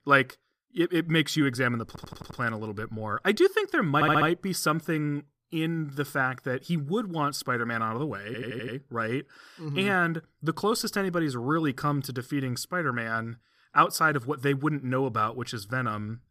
Like it, it makes you examine the plan a little bit more. I do think there might be something in the fact that he would want Spider Man out of the way, right? Mm-hmm. And the closest anybody's really come to defeating Spider Man outside of what they wouldn't know about, which is Venom